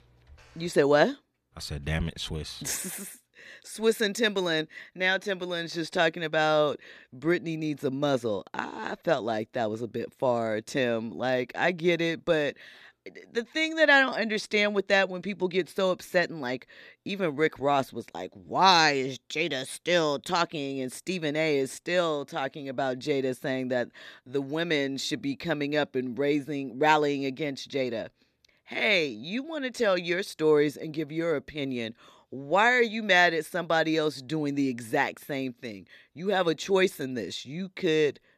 You said what? I said, damn it, Swiss. Swiss and Timbaland. Now Timbaland's just talking about Britney needs a muzzle. I felt like that was a bit far, Tim. Like, I get it, but the thing that I don't understand with that when people get so upset and like, even Rick Ross was like, why is Jada still talking? And Stephen A is still talking about Jada saying that the women should be coming up and raising, rallying against Jada. Hey, you want to tell your stories and give your opinion. Why are you mad at somebody else doing the exact same thing? You have a choice in this. You could